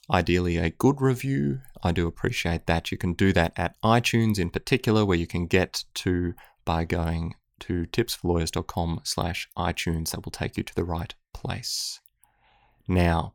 Ideally, a good review. I do appreciate that. You can do that at iTunes in particular, where you can get to by going to tipsforlawyerscom iTunes. That will take you to the right place. Now